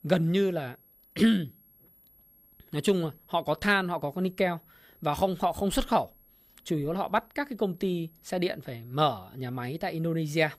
gần như là nói chung là họ có than họ có, có nickel và không họ không xuất khẩu chủ yếu là họ bắt các cái công ty xe điện phải mở nhà máy tại indonesia